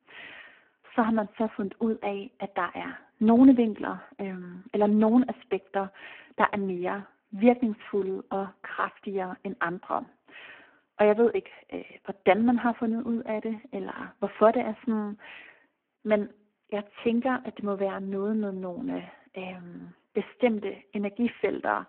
så har man så fundet ud af, at der er nogle vinkler, øh, eller nogle aspekter, der er mere virkningsfulde og kraftigere end andre. Og jeg ved ikke, øh, hvordan man har fundet ud af det, eller hvorfor det er sådan, men jeg tænker, at det må være noget med nogle øh, bestemte energifelter,